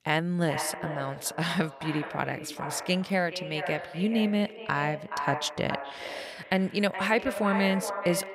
endless amounts of beauty products from skincare to makeup, you name it, I've touched it. And, you know, high performance is